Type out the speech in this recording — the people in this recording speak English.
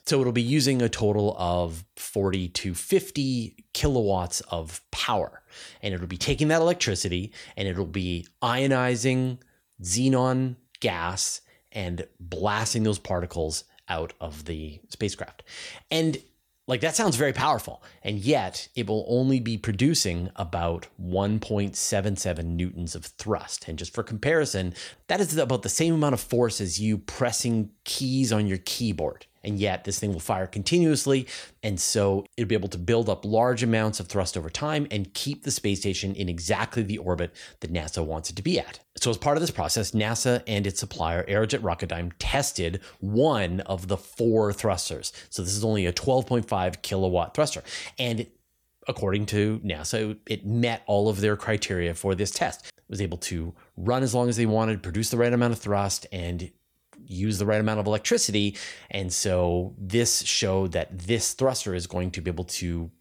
So it'll be using a total of 40 to 50 kilowatts of power. And it'll be taking that electricity and it'll be ionizing xenon gas and blasting those particles out of the spacecraft. And like that sounds very powerful. And yet it will only be producing about 1.77 newtons of thrust. And just for comparison, that is about the same amount of force as you pressing keys on your keyboard. And yet, this thing will fire continuously. And so, it'll be able to build up large amounts of thrust over time and keep the space station in exactly the orbit that NASA wants it to be at. So, as part of this process, NASA and its supplier, Aerojet Rocketdyne, tested one of the four thrusters. So, this is only a 12.5 kilowatt thruster. And according to NASA, it met all of their criteria for this test. It was able to run as long as they wanted, produce the right amount of thrust, and use the right amount of electricity. And so this showed that this thruster is going to be able to